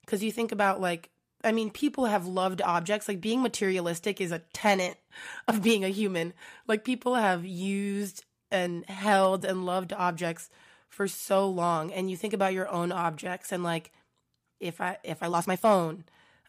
because you think about like i mean people have loved objects like being materialistic is a tenet of being a human like people have used and held and loved objects for so long and you think about your own objects and like if i if i lost my phone